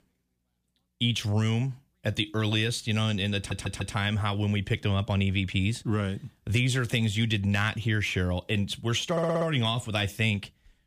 each room at the earliest you know in, in the time how when we picked them up on evps right these are things you did not hear cheryl and we're starting off with i think